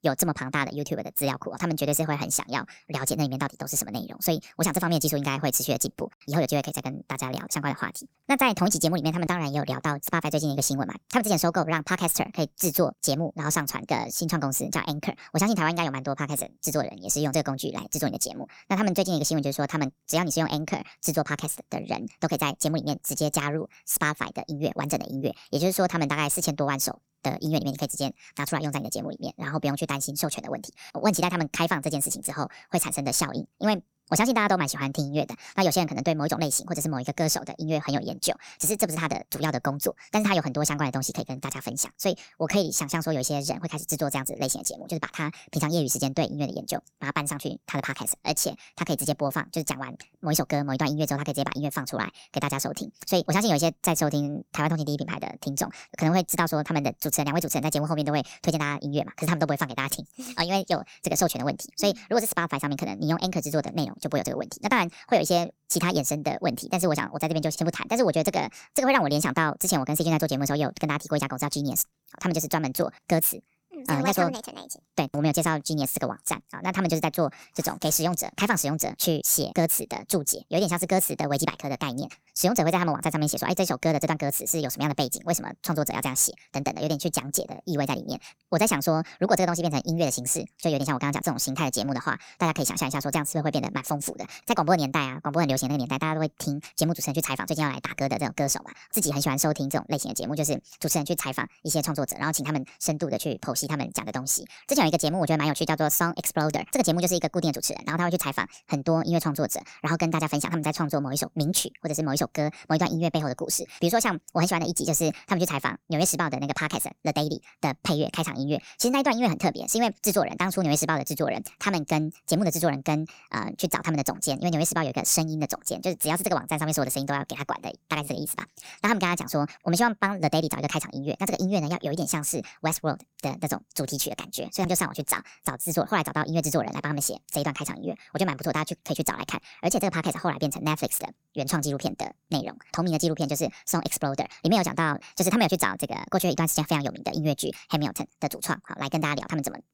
有这么庞大的 YouTube 的资料库，他们绝对是会很想要了解那里面到底都是什么内容。所以我想这方面的技术应该会持续的进步。以后有机会可以再跟大家聊相关的话题。那在同一期节目里面，他们当然也有聊到 Spotify 最近的一个新闻嘛。他们之前收购让 Podcaster 可以制作节目，然后上传个新创公司叫 Anchor。我相信台湾应该有蛮多 Podcaster 制作人也是用这个工具来制作你的节目。那他们最近的一个新闻就是说，他们只要你是用 Anchor 制作 Podcast 的人都可以在节目里面直接加入 Spotify 的音乐，完整的音乐，也就是说，他们大概四千多万首。的音乐里面，你可以直接拿出来用在你的节目里面，然后不用去担心授权的问题。我很期待他们开放这件事情之后会产生的效应，因为我相信大家都蛮喜欢听音乐的。那有些人可能对某一种类型或者是某一个歌手的音乐很有研究，只是这不是他的主要的工作，但是他有很多相关的东西可以跟大家分享。所以我可以想象说，有一些人会开始制作这样子类型的节目，就是把他平常业余时间对音乐的研究。把它搬上去他的 podcast，而且他可以直接播放，就是讲完某一首歌、某一段音乐之后，他可以直接把音乐放出来给大家收听。所以我相信有一些在收听台湾通勤第一品牌的听众，可能会知道说他们的主持人两位主持人在节目后面都会推荐大家音乐嘛，可是他们都不会放给大家听哦 、呃，因为有这个授权的问题。所以如果是 Spotify 上面，可能你用 Anchor 制作的内容就不会有这个问题。那当然会有一些。其他衍生的问题，但是我想我在这边就先不谈。但是我觉得这个这个会让我联想到之前我跟 C 君在做节目的时候，有跟大家提过一家公司叫 Genius，好，他们就是专门做歌词，嗯，呃这个、应该说那一集，对我们有介绍 Genius 这个网站啊，那他们就是在做这种给使用者开放使用者去写歌词的注解，有一点像是歌词的维基百科的概念。使用者会在他们网站上面写说：“哎，这首歌的这段歌词是有什么样的背景？为什么创作者要这样写？等等的，有点去讲解的意味在里面。”我在想说，如果这个东西变成音乐的形式。就有点像我刚刚讲这种形态的节目的话，大家可以想象一下说，说这样是不是会变得蛮丰富的？在广播的年代啊，广播很流行的那个年代，大家都会听节目主持人去采访最近要来打歌的这种歌手嘛，自己很喜欢收听这种类型的节目，就是主持人去采访一些创作者，然后请他们深度的去剖析他们讲的东西。之前有一个节目我觉得蛮有趣，叫做《Song e x p l o d e r 这个节目就是一个固定的主持人，然后他会去采访很多音乐创作者，然后跟大家分享。他们在创作某一首名曲，或者是某一首歌、某一段音乐背后的故事。比如说，像我很喜欢的一集，就是他们去采访《纽约时报》的那个 Podcast《The Daily》的配乐开场音乐。其实那一段音乐很特别，是因为制作人当初《纽约时报》的制作人，他们跟节目的制作人跟，跟呃去找他们的总监，因为《纽约时报》有一个声音的总监，就是只要是这个网站上面所有的声音都要给他管的，大概是这个意思吧。那他们跟他讲说，我们希望帮 The Daily 找一个开场音乐。那这个音乐呢，要有一点像是 West World 的那种主题曲的感觉。所以他们就上网去找找制作，后来找到音乐制作人来帮他们写这一段开场音乐。我觉得蛮不错，大家去可以去找来看。而且这个 Podcast 后来变成 Netflix 的原创纪录片的。内容同名的纪录片就是《Song Exploder》，里面有讲到，就是他们有去找这个过去一段时间非常有名的音乐剧《Hamilton》的主创，好来跟大家聊他们怎